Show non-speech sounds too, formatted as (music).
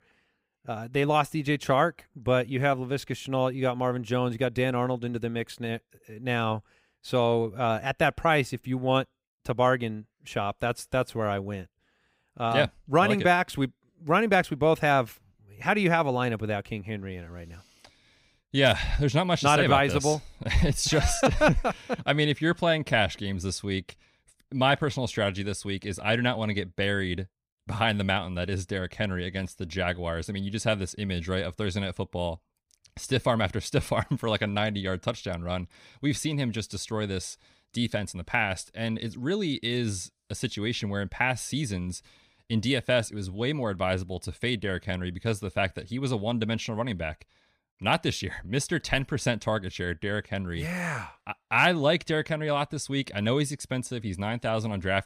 they lost DJ Chark, but you have LaVisca Chenault, you got Marvin Jones, you got Dan Arnold into the mix na- now. So, uh, at that price, if you want to bargain shop, that's that's where I went. Uh, yeah, running I like backs, it. we running backs. We both have. How do you have a lineup without King Henry in it right now? Yeah, there's not much not to Not advisable. About this. It's just, (laughs) (laughs) I mean, if you're playing cash games this week. My personal strategy this week is I do not want to get buried behind the mountain that is Derrick Henry against the Jaguars. I mean, you just have this image, right, of Thursday Night Football, stiff arm after stiff arm for like a 90 yard touchdown run. We've seen him just destroy this defense in the past. And it really is a situation where in past seasons in DFS, it was way more advisable to fade Derrick Henry because of the fact that he was a one dimensional running back. Not this year, Mister Ten Percent Target Share, Derrick Henry. Yeah, I, I like Derrick Henry a lot this week. I know he's expensive; he's nine thousand on